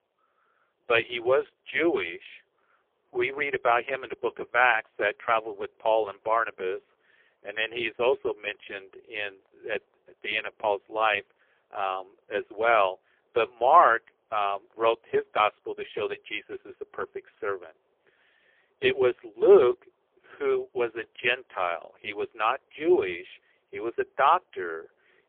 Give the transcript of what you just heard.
but he was Jewish, we read about him in the book of Acts that traveled with Paul and Barnabas. And then he is also mentioned in at the end of paul 's life um, as well, but Mark um, wrote his gospel to show that Jesus is the perfect servant. It was Luke who was a Gentile, he was not Jewish, he was a doctor.